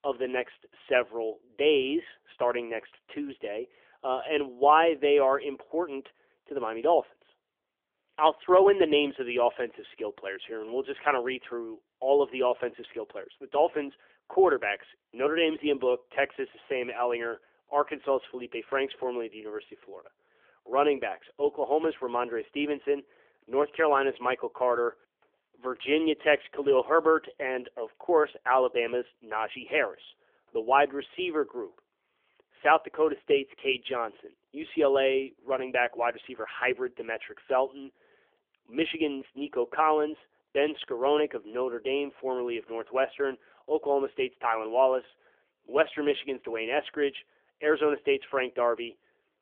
of the next several days, starting next Tuesday, uh, and why they are important to the Miami Dolphins. I'll throw in the names of the offensive skill players here, and we'll just kind of read through all of the offensive skill players. The Dolphins, quarterbacks, Notre Dame's Ian Book, Texas' Sam Ellinger, Arkansas's Felipe Franks, formerly of the University of Florida. Running backs, Oklahoma's Ramondre Stevenson, North Carolina's Michael Carter, Virginia Tech's Khalil Herbert, and, of course, Alabama's Najee Harris. The wide receiver group, South Dakota State's Kay Johnson, UCLA running back-wide receiver hybrid Demetric Felton, Michigan's Nico Collins, Ben skoronik of Notre Dame, formerly of Northwestern, Oklahoma State's Tylan Wallace, Western Michigan's Dwayne Eskridge, Arizona State's Frank Darby,